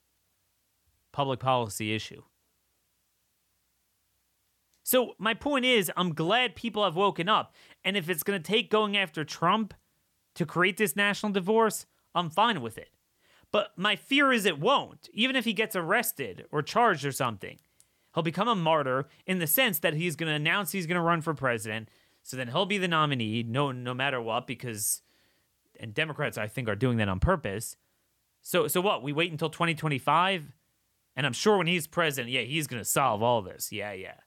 public policy issue. So my point is I'm glad people have woken up and if it's going to take going after Trump to create this national divorce I'm fine with it. But my fear is it won't. Even if he gets arrested or charged or something, he'll become a martyr in the sense that he's going to announce he's going to run for president. So then he'll be the nominee no no matter what because and Democrats I think are doing that on purpose. So so what? We wait until 2025? And I'm sure when he's president, yeah, he's going to solve all of this. Yeah, yeah.